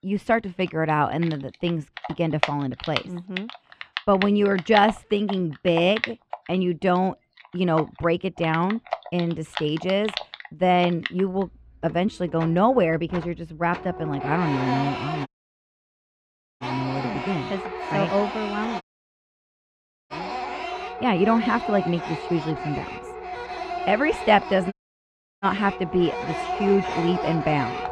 you start to figure it out and the, the things begin to fall into place. Mm-hmm. But when you are just thinking big and you don't, you know, break it down into stages, then you will Eventually, go nowhere because you're just wrapped up in, like, I don't even know, I don't even know where yeah, to begin. Because it's so right? overwhelming. Yeah, you don't have to like make these huge leaps and bounds. Every step does not have to be this huge leap and bound